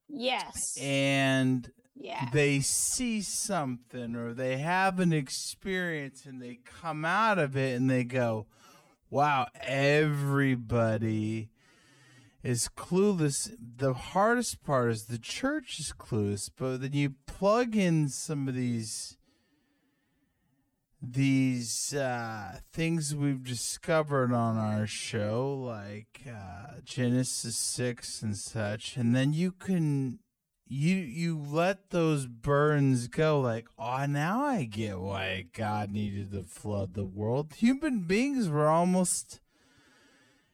Yes, and yeah. they see something, or they have an experience, and they come out of it, and they go, "Wow, everybody is clueless." The hardest part is the church is clueless. But then you plug in some of these, these uh, things we've discovered on our show, like uh, Genesis six and such, and then you can you you let those burdens go. Like, oh, now I get why God needed to flood the world. Human beings were almost